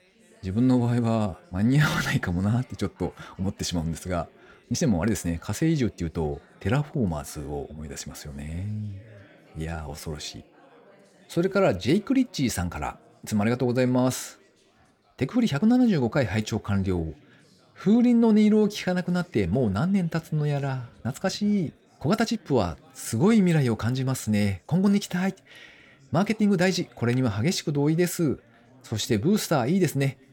。自分の場合は間に合わないかもなってちょっと思ってしまうんですが、にしてもあれですね、火星移住っていうと、テラフォーマーズを思い出しますよね。いやー恐ろしい。それからジェイク・リッチーさんから、いつもありがとうございます。テクフリ175回配置を完了。風鈴の音色を聞かなくなってもう何年経つのやら懐かしい。小型チップはすごい未来を感じますね。今後に行きたい。マーケティング大事。これには激しく同意です。そしてブースターいいですね